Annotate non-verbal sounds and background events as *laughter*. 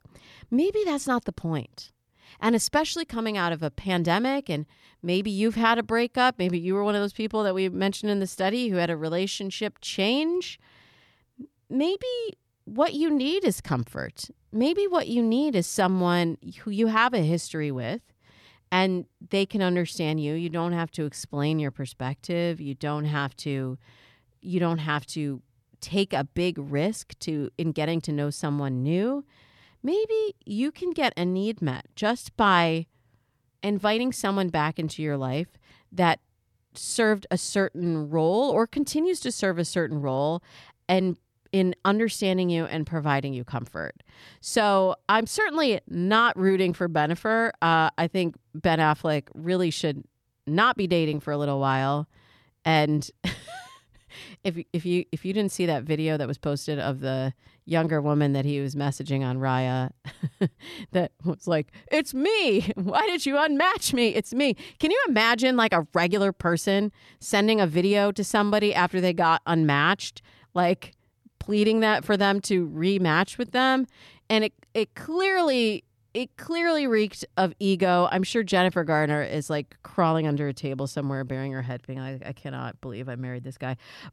maybe that's not the point and especially coming out of a pandemic and maybe you've had a breakup maybe you were one of those people that we mentioned in the study who had a relationship change maybe what you need is comfort maybe what you need is someone who you have a history with and they can understand you you don't have to explain your perspective you don't have to you don't have to take a big risk to, in getting to know someone new Maybe you can get a need met just by inviting someone back into your life that served a certain role or continues to serve a certain role and in understanding you and providing you comfort so I'm certainly not rooting for benefer uh, I think Ben Affleck really should not be dating for a little while and *laughs* if if you if you didn't see that video that was posted of the Younger woman that he was messaging on Raya *laughs* that was like, "It's me. Why did you unmatch me? It's me. Can you imagine like a regular person sending a video to somebody after they got unmatched, like pleading that for them to rematch with them?" And it it clearly it clearly reeked of ego. I'm sure Jennifer Garner is like crawling under a table somewhere, bearing her head, being like, "I, I cannot believe I married this guy,"